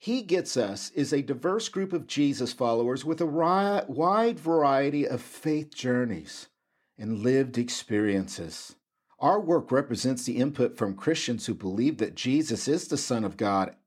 "He gets us is a diverse group of Jesus followers with a ri- wide variety of faith journeys and lived experiences. Our work represents the input from Christians who believe that Jesus is the Son of God,